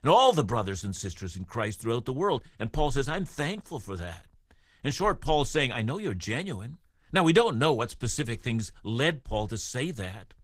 and all the brothers and sisters in Christ throughout the world. And Paul says, I'm thankful for that. In short, Paul's saying, I know you're genuine. Now we don't know what specific things led Paul to say that.